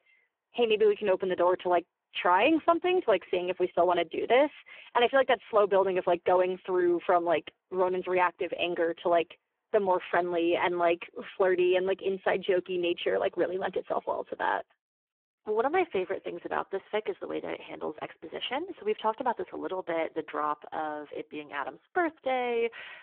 hey maybe we can open the door to like trying something to like seeing if we still want to do this and I feel like that slow building of like going through from like Ronan's reactive anger to like the more friendly and like flirty and like inside jokey nature like really lent itself well to that one of my favorite things about this fic is the way that it handles exposition. So we've talked about this a little bit: the drop of it being Adam's birthday,